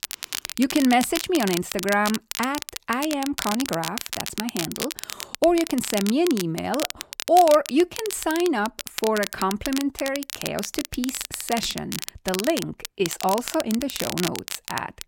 You can message me on Instagram at I am Connie Graf, that's my handle, or you can send me an email. Or you can sign up for a complimentary Chaos to Peace session. The link is also in the show notes at